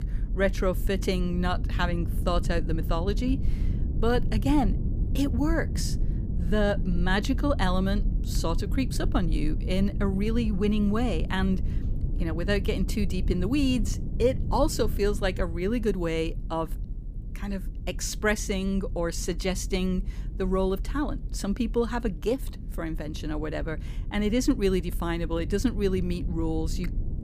retrofitting not having thought out the mythology. But again, it works. The magical element sort of creeps up on you in a really winning way and you know, without getting too deep in the weeds, it also feels like a really good way of Kind of expressing or suggesting the role of talent. Some people have a gift for invention or whatever, and it isn't really definable. It doesn't really meet rules. It